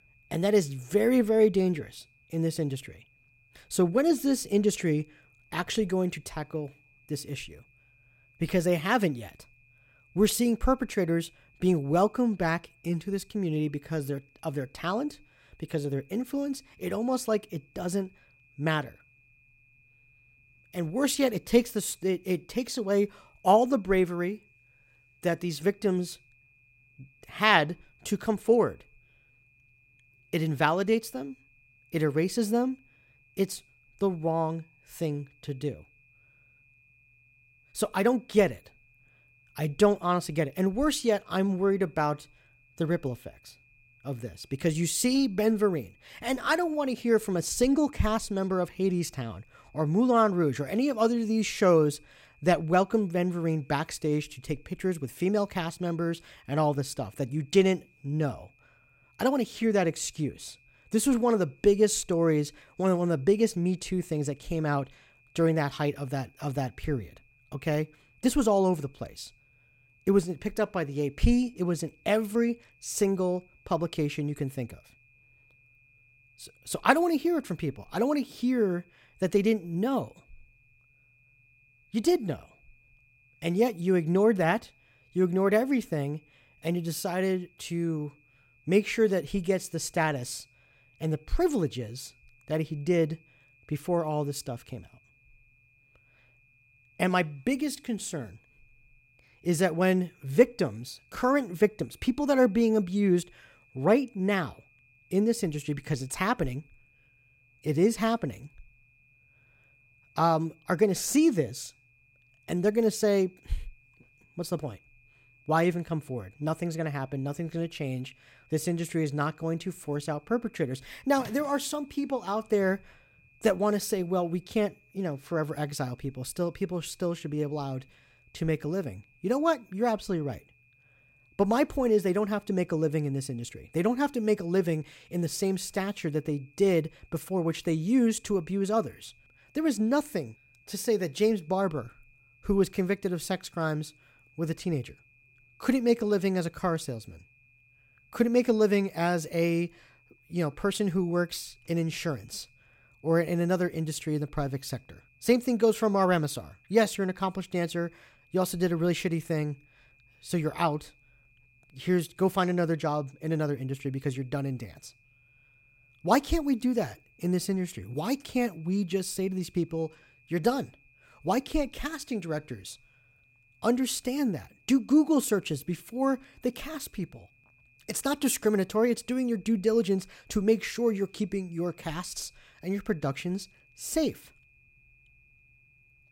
And that is very, very dangerous in this industry. So, when is this industry actually going to tackle this issue? Because they haven't yet we're seeing perpetrators being welcomed back into this community because of their talent, because of their influence. it almost like it doesn't matter. and worse yet, it takes, the, it takes away all the bravery that these victims had to come forward. it invalidates them. it erases them. it's the wrong thing to do. so i don't get it. I don't honestly get it. And worse yet, I'm worried about the ripple effects of this because you see Ben Vereen. And I don't want to hear from a single cast member of Hadestown or Moulin Rouge or any of other of these shows that welcomed Ben Vereen backstage to take pictures with female cast members and all this stuff that you didn't know. I don't want to hear that excuse. This was one of the biggest stories, one of, one of the biggest Me Too things that came out during that height of that, of that period. Okay, This was all over the place. It wasn't picked up by the AP. It was in every single publication you can think of. So, so I don't want to hear it from people. I don't want to hear that they didn't know. You did know. And yet you ignored that. You ignored everything. And you decided to make sure that he gets the status and the privileges that he did before all this stuff came out. And my biggest concern. Is that when victims, current victims, people that are being abused right now in this industry because it's happening, it is happening, um, are going to see this, and they're going to say, "What's the point? Why even come forward? Nothing's going to happen. Nothing's going to change. This industry is not going to force out perpetrators." Now there are some people out there that want to say, "Well, we can't, you know, forever exile people. Still, people still should be allowed." To make a living, you know what? You're absolutely right, but my point is they don't have to make a living in this industry. They don't have to make a living in the same stature that they did before, which they used to abuse others. There is nothing to say that James Barber, who was convicted of sex crimes with a teenager, couldn't make a living as a car salesman, couldn't make a living as a you know person who works in insurance or in another industry in the private sector. Same thing goes for ramsar. Yes, you're an accomplished dancer. You also did a really shitty thing, so you're out. Here's go find another job in another industry because you're done in dance. Why can't we do that in this industry? Why can't we just say to these people, you're done? Why can't casting directors understand that? Do Google searches before the cast people. It's not discriminatory, it's doing your due diligence to make sure you're keeping your casts and your productions safe.